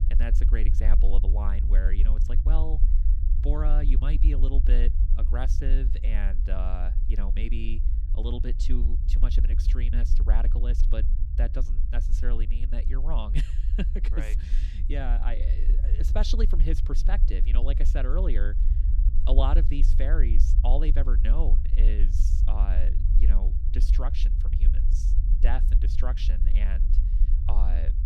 and that's a great example of a line where you know it's like well Bora you might be a little bit aggressive and uh, you know maybe a little bit too too much of an extremist radicalist but that doesn't necessarily mean that you're wrong right yeah i especially from his perspective you know like i said earlier a lot of these fairies all they've ever known is uh, you know destruction from humans death and destruction and uh,